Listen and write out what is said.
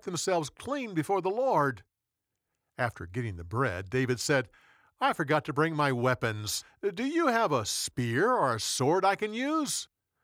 themselves clean before the Lord. After getting the bread, David said, I forgot to bring my weapons. Do you have a spear or a sword I can use?